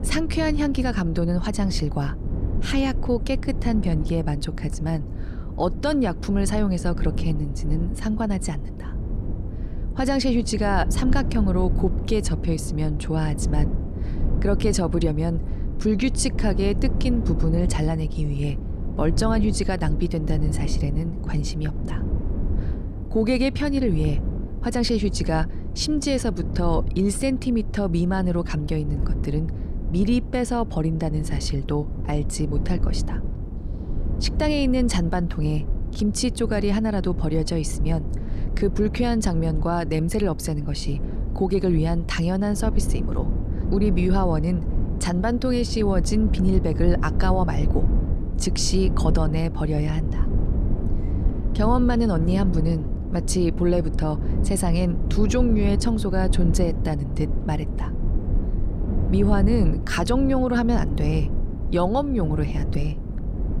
상쾌한 향기가 감도는 화장실과 하얗고 깨끗한 변기에 만족하지만 어떤 약품을 사용해서 그렇게 했는지는 상관하지 않는다. 화장실 휴지가 삼각형으로 곱게 접혀 있으면 좋아하지만 그렇게 접으려면 불규칙하게 뜯긴 부분을 잘라내기 위해 멀쩡한 휴지가 낭비된다는 사실에는 관심이 없다. 고객의 편의를 위해 화장실 휴지가 심지에서부터 1cm 미만으로 감겨 있는 것들은 미리 빼서 버린다는 사실도 알지 못할 것이다. 식당에 있는 잔반통에 김치 쪼가리 하나라도 버려져 있으면 그 불쾌한 장면과 냄새를 없애는 것이 고객을 위한 당연한 서비스이므로 우리 미화원은 잔반통에 씌워진 비닐백을 아까워 말고 즉시 걷어내 버려야 한다. 경험 많은 언니 한 분은. 마치 본래부터 세상엔 두 종류의 청소가 존재했다는 듯 말했다. 미화는 가정용으로 하면 안 돼. 영업용으로 해야 돼.